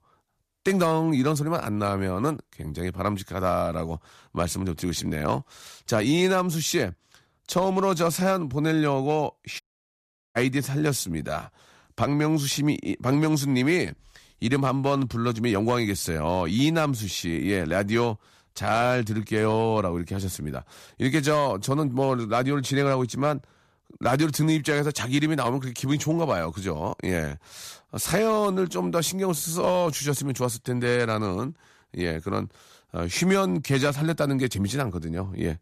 띵덩, 이런 소리만 안 나면은 굉장히 바람직하다라고 말씀을 좀 드리고 싶네요. 자, 이남수 씨, 처음으로 저 사연 보내려고 휴면 아이디 살렸습니다. 박명수 씨 박명수 님이 이름 한번 불러주면 영광이겠어요. 이남수 씨 예, 라디오 잘 들을게요 라고 이렇게 하셨습니다. 이렇게 저 저는 뭐 라디오를 진행을 하고 있지만 라디오를 듣는 입장에서 자기 이름이 나오면 그렇게 기분이 좋은가 봐요. 그죠? 예. 사연을 좀더 신경을 써주셨으면 좋았을 텐데 라는 예 그런 휴면 계좌 살렸다는 게 재밌진 않거든요. 예.